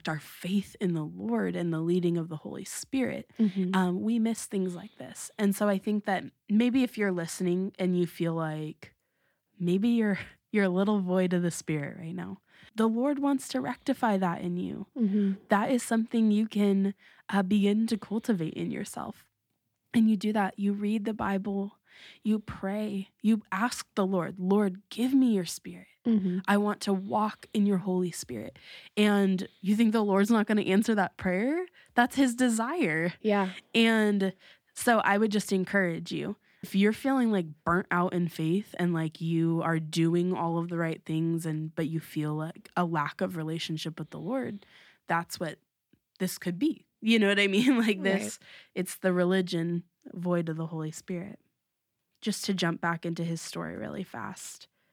our faith in the Lord and the leading of the Holy Spirit mm-hmm. um, We miss things like this and so I think that maybe if you're listening and you feel like maybe you're you're a little void of the spirit right now the Lord wants to rectify that in you mm-hmm. that is something you can uh, begin to cultivate in yourself and you do that you read the Bible, you pray you ask the lord lord give me your spirit mm-hmm. i want to walk in your holy spirit and you think the lord's not going to answer that prayer that's his desire yeah and so i would just encourage you if you're feeling like burnt out in faith and like you are doing all of the right things and but you feel like a lack of relationship with the lord that's what this could be you know what i mean like right. this it's the religion void of the holy spirit Just to jump back into his story really fast